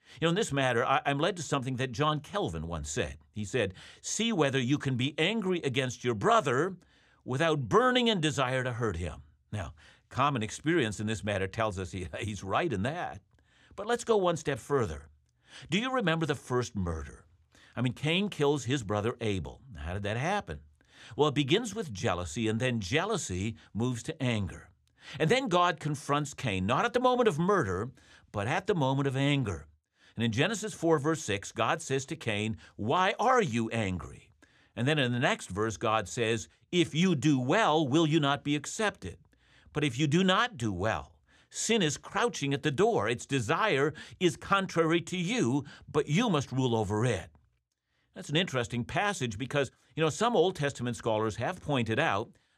You know, in this matter, I, I'm led to something that John Kelvin once said. He said, see whether you can be angry against your brother without burning and desire to hurt him. Now, common experience in this matter tells us he, he's right in that. But let's go one step further. Do you remember the first murder? I mean, Cain kills his brother Abel. How did that happen? Well, it begins with jealousy, and then jealousy moves to anger. And then God confronts Cain, not at the moment of murder, but at the moment of anger. And in Genesis 4, verse 6, God says to Cain, Why are you angry? And then in the next verse, God says, If you do well, will you not be accepted? but if you do not do well sin is crouching at the door its desire is contrary to you but you must rule over it that's an interesting passage because you know some old testament scholars have pointed out